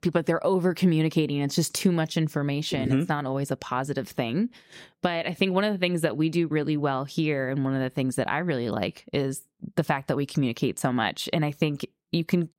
People, they're over communicating. It's just too much information. Mm-hmm. It's not always a positive thing. But I think one of the things that we do really well here, and one of the things that I really like, is the fact that we communicate so much. And I think you can